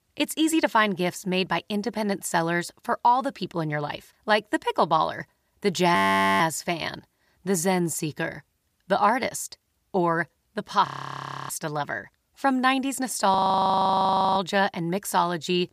It's easy to find gifts made by independent sellers for all the people in your life, like the pickleballer, the jazz fan, the zen seeker, the artist, or the pasta lover. From 90s nostalgia and mixology